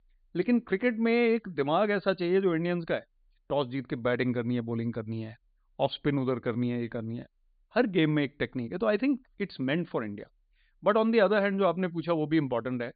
लेकिन क्रिकेट में एक दिमाग ऐसा चाहिए जो इंडियंस का है टॉस जीत के बैटिंग करनी है बॉलिंग करनी है ऑफ स्पिन उधर करनी है ये करनी है हर गेम में एक टेक्निक है तो I think it's meant for India but on the other hand जो आपने पूछा वो भी इंपॉर्टेंट है